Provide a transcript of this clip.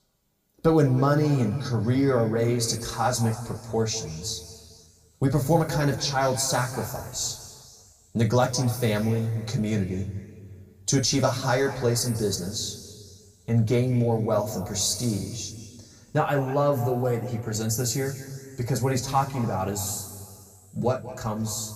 But when money and career are raised to cosmic proportions, we perform a kind of child sacrifice, neglecting family and community to achieve a higher place in business and gain more wealth and prestige. Now, I love the way that he presents this here because what he's talking about is what comes